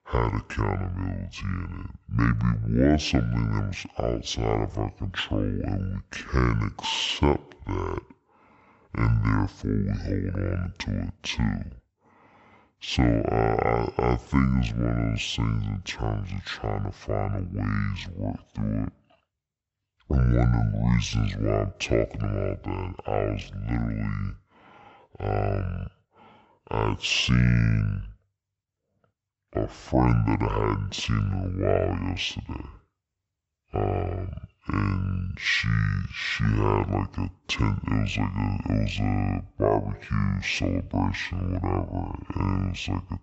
had accountability in it. Maybe it was something that was outside of our control and we can't accept that and therefore we hold on to it too. So I, I think it's one of those things in terms of trying to find a way work through it. And one of the reasons why I'm talking about that, I was literally, um, I'd seen a friend that I hadn't seen in a while yesterday. Um, and she, she had like a tent. It was like a, it was a barbecue celebration, whatever. And it was like a